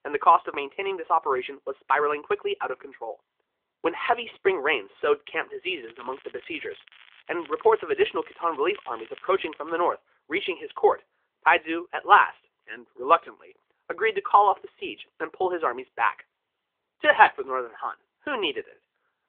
and the cost of maintaining this operation was spiraling quickly out of control. When heavy spring rains sowed camp diseases among the besiegers, and reports of additional Khitan relief armies approaching from the north reaching his court, Taizu at last, and reluctantly, agreed to call off the siege and pull his armies back. To heck with Northern Han. Who needed it?